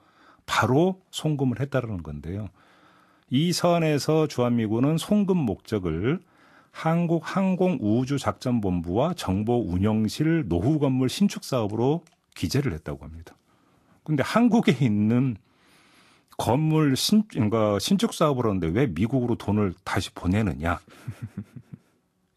바로 송금을 했다는 건데요. 이 서한에서 주한미군은 송금 목적을 한국항공우주작전본부와 정보운영실 노후건물 신축사업으로 기재를 했다고 합니다. 그런데 한국에 있는 건물 신, 신축사업을 하는데 왜 미국으로 돈을 다시 보내느냐.